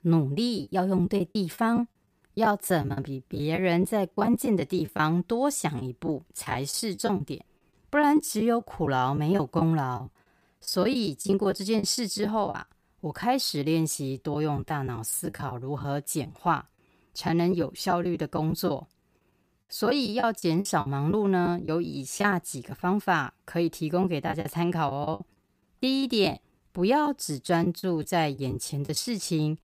努力要用对地方，要怎么比别人在关键的地方多想一步才是重点，不然只有苦劳没有功劳。所以经过这件事之后啊，我开始练习多用大脑思考如何简化，才能有效率的工作。所以要减少忙碌呢，有以下几个方法可以提供给大家参考哦。第一点，不要只专注在眼前的事情